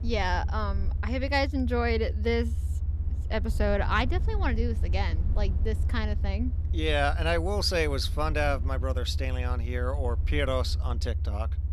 Yeah, um, I hope you guys enjoyed this episode. I definitely want to do this again. Like this kind of thing. Yeah, and I will say it was fun to have my brother Stanley on here or Pieros on TikTok.